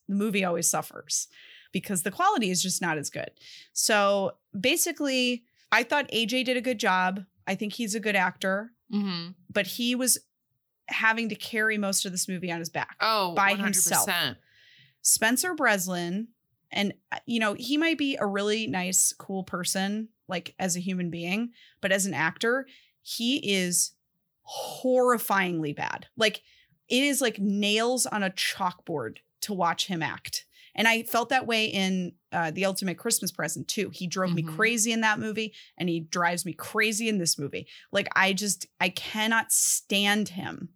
the movie always suffers because the quality is just not as good. So basically, I thought AJ did a good job. I think he's a good actor. Mm-hmm. But he was having to carry most of this movie on his back oh, by 100%. himself. Spencer Breslin, and you know, he might be a really nice, cool person, like as a human being, but as an actor he is horrifyingly bad like it is like nails on a chalkboard to watch him act and i felt that way in uh, the ultimate christmas present too he drove mm-hmm. me crazy in that movie and he drives me crazy in this movie like i just i cannot stand him